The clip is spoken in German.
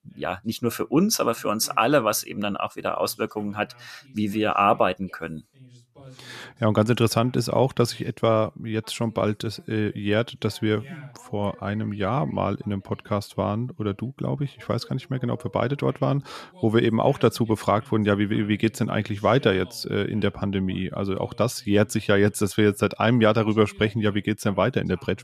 ja, nicht nur für uns, aber für uns alle, was eben dann auch wieder Auswirkungen hat, wie wir arbeiten können. Ja, und ganz interessant ist auch, dass sich etwa jetzt schon bald das, äh, jährt, dass wir vor einem Jahr mal in einem Podcast waren, oder du, glaube ich, ich weiß gar nicht mehr genau, ob wir beide dort waren, wo wir eben auch dazu befragt wurden, ja, wie, wie geht es denn eigentlich weiter jetzt äh, in der Pandemie? Also auch das jährt sich ja jetzt, dass wir jetzt seit einem Jahr darüber sprechen, ja, wie geht es denn weiter in der